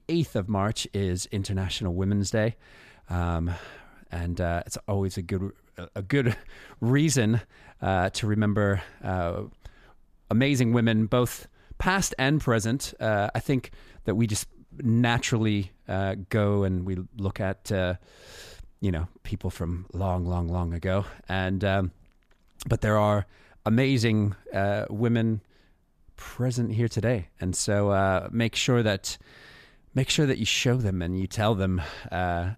8th of March is International Women's Day um, and uh, it's always a good, a good reason uh, to remember uh, amazing women, both past and present. Uh, I think that we just naturally uh, go and we look at, uh, you know, people from long, long, long ago. And um, but there are amazing uh, women present here today, and so uh, make sure that. Make sure that you show them and you tell them, uh,